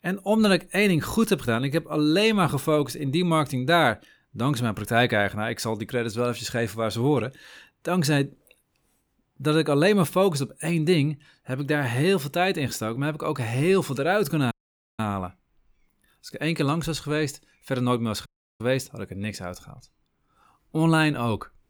En omdat ik één ding goed heb gedaan, ik heb alleen maar gefocust in die marketing daar, dankzij mijn praktijk-eigenaar. Ik zal die credits wel eventjes geven waar ze horen. Dankzij dat ik alleen maar focus op één ding heb ik daar heel veel tijd in gestoken. Maar heb ik ook heel veel eruit kunnen halen. Als ik één keer langs was geweest, verder nooit meer was geweest, had ik er niks uit Online ook.